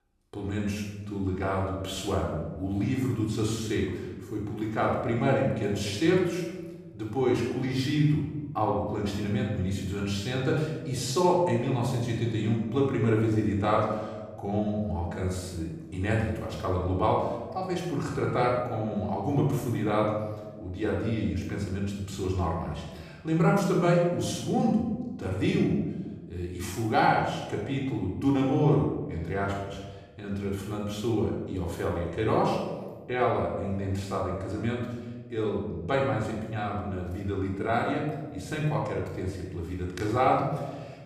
pelo menos do legado pessoano, o livro do Desassossego. Foi publicado primeiro em pequenos excertos, depois coligido algo clandestinamente no início dos anos 60 e só em 1981, pela primeira vez editado. Com um alcance inédito à escala global, talvez por retratar com alguma profundidade o dia a dia e os pensamentos de pessoas normais. Lembrámos também o segundo, tardio e fugaz capítulo do namoro, entre aspas, entre a Fernando Pessoa e Ofélia Queiroz. Ela ainda interessada em casamento, ele bem mais empenhado na vida literária e sem qualquer apetência pela vida de casado.